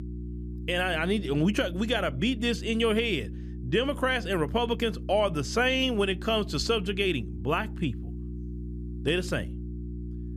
And I, I need and we try we gotta beat this in your head. Democrats and Republicans are the same when it comes to subjugating black people. They're the same.